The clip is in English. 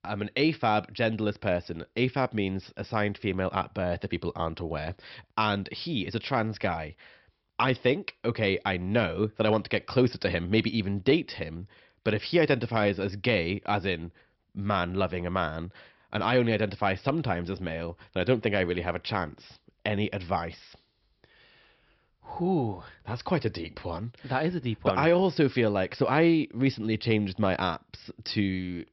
I'm an AFAB genderless person. AFAB means assigned female at birth. That people aren't aware, and he is a trans guy. I think okay I know that I want to get closer to him maybe even date him but if he identifies as gay as in man loving a man and I only identify sometimes as male then I don't think I really have a chance any advice Who that's quite a deep one That is a deep one but I also feel like so I recently changed my apps to